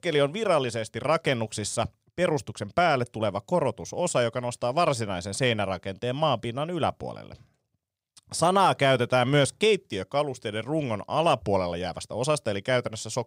on virallisesti rakennuksissa perustuksen päälle tuleva korotusosa, joka nostaa varsinaisen seinärakenteen maapinnan yläpuolelle. Sanaa käytetään myös keittiökalusteiden rungon alapuolella jäävästä osasta, eli käytännössä